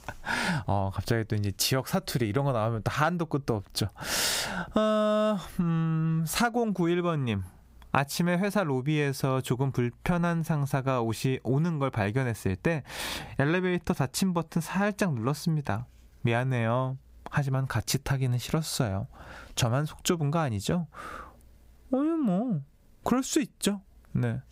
어, 갑자기 또 이제 지역 사투리 이런 거 나오면 또 한도 끝도 없죠. 어, 음, 4091번님, 아침에 회사 로비에서 조금 불편한 상사가 옷이 오는 걸 발견했을 때 엘리베이터 닫힌 버튼 살짝 눌렀습니다. 미안해요. 하지만 같이 타기는 싫었어요. 저만 속 좁은 거 아니죠? 아니 뭐 그럴 수 있죠. 네